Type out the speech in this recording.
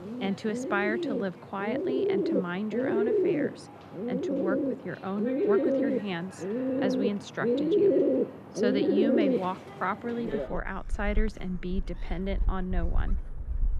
and to aspire to live quietly and to mind your own affairs, and to work with your, own, work with your hands as we instructed you, so that you may walk properly before outsiders and be dependent on no one.